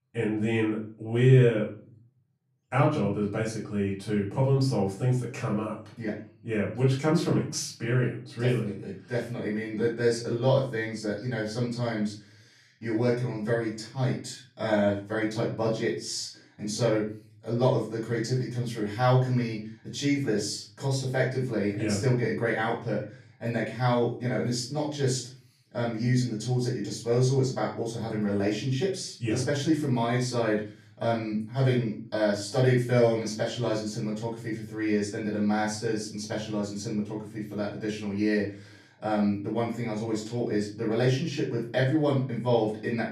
And then we're, our job is basically to problem solve things that come up. Yeah. Yeah. Which comes from experience, really. Definitely. Definitely. I mean, there's a lot of things that, you know, sometimes you're working on very tight, uh, very tight budgets. And so, A lot of the creativity comes through. How can we achieve this cost effectively and still get a great output? And, like, how, you know, and it's not just. Using the tools at your disposal, it's about also having relationships. Especially from my side, um, having uh, studied film and specialized in cinematography for three years, then did a masters and specialized in cinematography for that additional year. Um, The one thing I was always taught is the relationship with everyone involved in that